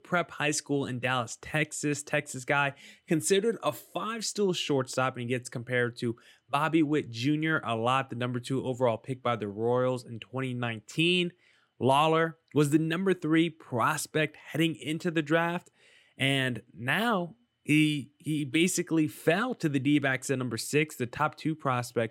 Prep High School in Dallas, Texas. Texas guy, considered a 5 stool shortstop and he gets compared to Bobby Witt Jr. a lot. The number 2 overall pick by the Royals in 2019, Lawler was the number 3 prospect heading into the draft and now he he basically fell to the D-backs at number 6, the top 2